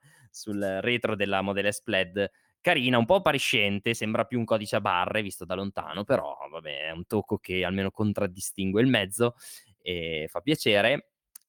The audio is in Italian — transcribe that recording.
sul retro della modella SLED. carina, un po' appariscente. Sembra più un codice a barre visto da lontano, però vabbè, è un tocco che almeno contraddistingue il mezzo e fa piacere.